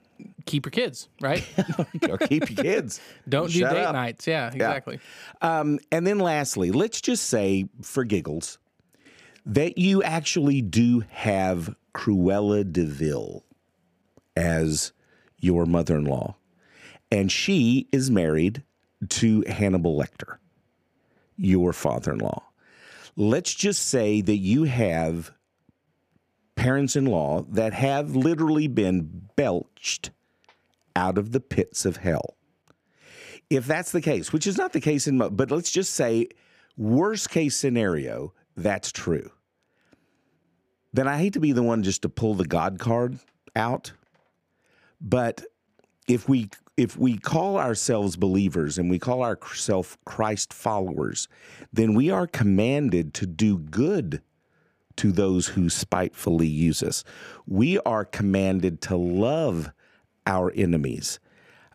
keep your kids, right? or keep your kids. Don't do date up. nights. Yeah, exactly. Yeah. Um, and then, lastly, let's just say for giggles that you actually do have Cruella Deville as your mother in law, and she is married to Hannibal Lecter your father-in-law let's just say that you have parents-in-law that have literally been belched out of the pits of hell if that's the case which is not the case in most but let's just say worst case scenario that's true then i hate to be the one just to pull the god card out but if we if we call ourselves believers and we call ourselves Christ followers, then we are commanded to do good to those who spitefully use us. We are commanded to love our enemies.